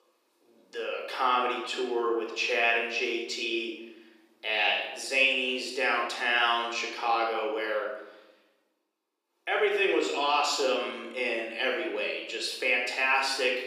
the comedy tour with Chad and JT at Zany's downtown Chicago. Where. Everything was awesome in every way. Just fantastic